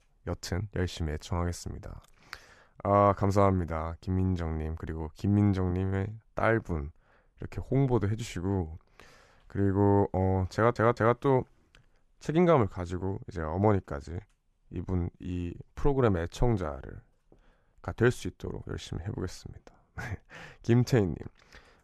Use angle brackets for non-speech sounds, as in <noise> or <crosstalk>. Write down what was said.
여튼 열심히 애청하겠습니다. 아, 감사합니다, 김민정님 그리고 김민정님의 딸분 이렇게 홍보도 해주시고 그리고 어, 제가 또 책임감을 가지고 이제 어머니까지 이분 이 프로그램 애청자를가 될수 있도록 열심히 해보겠습니다. <laughs> 김태희님